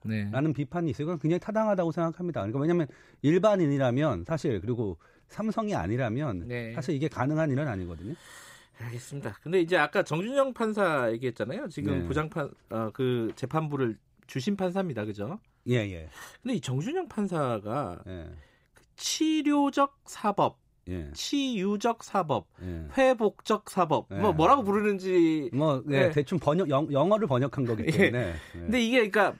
네. 비판이 있을 거는 굉장히 타당하다고 생각합니다 그러니까 왜냐하면 일반인이라면 사실 그리고 삼성이 아니라면 네. 사실 이게 가능한 일은 아니거든요. 알겠습니다 근데 이제 아까 정준영 판사 얘기했잖아요. 지금 네. 부장판 어, 그 재판부를 주신 판사입니다, 그죠 예예. 예. 근데 이 정준영 판사가 예. 치료적 사법, 예. 치유적 사법, 예. 회복적 사법, 예. 뭐 뭐라고 부르는지 뭐 예. 예. 대충 번역 영, 영어를 번역한 거겠죠. 예. 예. 근데 이게 그러니까.